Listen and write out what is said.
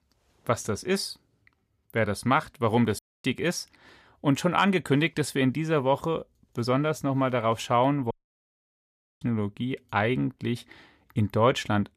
was das ist, wer das macht, warum das wichtig ist und schon angekündigt, dass wir in dieser Woche Besonders noch mal darauf schauen wollen, Technologie eigentlich in Deutschland